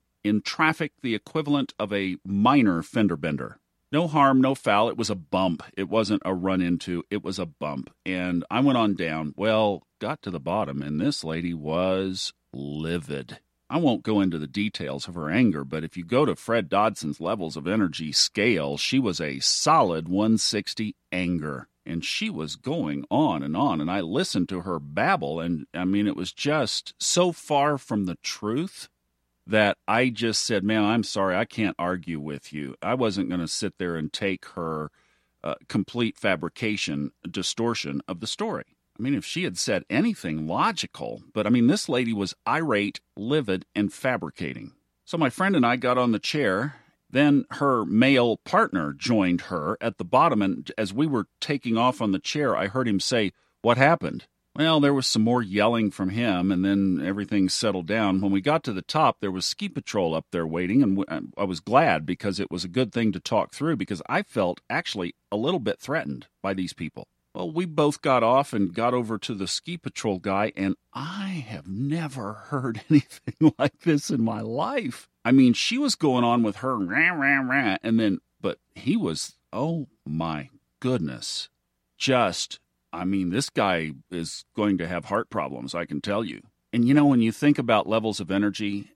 In traffic, the equivalent of a minor fender bender. No harm, no foul, it was a bump. It wasn't a run into, it was a bump. And I went on down, well, got to the bottom, and this lady was livid. I won't go into the details of her anger, but if you go to Fred Dodson's Levels of Energy scale, she was a solid 160 anger. And she was going on and on, and I listened to her babble, and I mean, it was just so far from the truth. That I just said, man, I'm sorry, I can't argue with you. I wasn't going to sit there and take her uh, complete fabrication distortion of the story. I mean, if she had said anything logical, but I mean, this lady was irate, livid, and fabricating. So my friend and I got on the chair. Then her male partner joined her at the bottom. And as we were taking off on the chair, I heard him say, What happened? Well, there was some more yelling from him and then everything settled down. When we got to the top, there was ski patrol up there waiting and I was glad because it was a good thing to talk through because I felt actually a little bit threatened by these people. Well, we both got off and got over to the ski patrol guy and I have never heard anything like this in my life. I mean, she was going on with her ram ram ram and then but he was oh my goodness. Just I mean, this guy is going to have heart problems, I can tell you. And you know, when you think about levels of energy